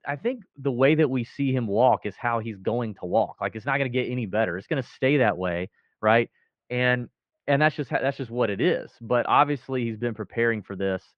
I think the way that we see him walk is how he's going to walk. Like it's not going to get any better; it's going to stay that way, right? And and that's just how, that's just what it is. But obviously, he's been preparing for this.